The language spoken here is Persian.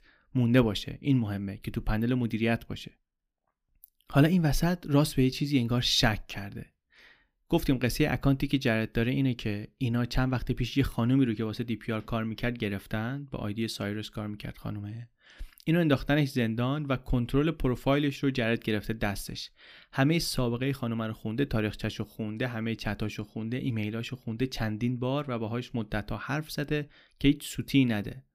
مونده باشه این مهمه که تو پنل مدیریت باشه حالا این وسط راست به یه چیزی انگار شک کرده گفتیم قصه اکانتی که جرد داره اینه که اینا چند وقت پیش یه خانومی رو که واسه دی پی آر کار میکرد گرفتن با آیدی سایرس کار میکرد خانومه اینو انداختنش زندان و کنترل پروفایلش رو جرد گرفته دستش همه سابقه خانوم رو خونده تاریخچه‌ش رو خونده همه چتاش رو خونده ایمیلاش رو خونده چندین بار و باهاش مدت حرف زده که هیچ سوتی نده